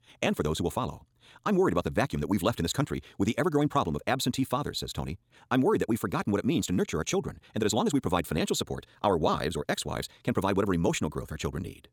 and for those who will follow. I'm worried about the vacuum that we've left in this country with the ever growing problem of absentee fathers, says Tony. I'm worried that we've forgotten what it means to nurture our children, and that as long as we provide financial support, our wives or ex wives can provide whatever emotional growth our children need.